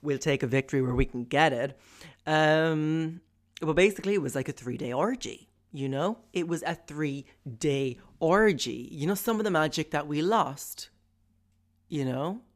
we'll take a victory where we can get it. Um, well, basically, it was like a three day orgy, you know. It was a three day orgy, you know, some of the magic that we lost, you know.